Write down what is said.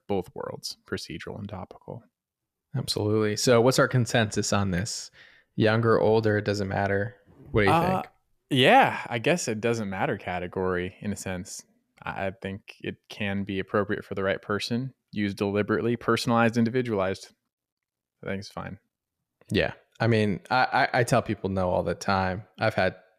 both worlds procedural and topical absolutely so what's our consensus on this younger older it doesn't matter what do you uh, think yeah i guess it doesn't matter category in a sense I think it can be appropriate for the right person used deliberately, personalized, individualized. I think it's fine. Yeah, I mean, I, I, I tell people no all the time. I've had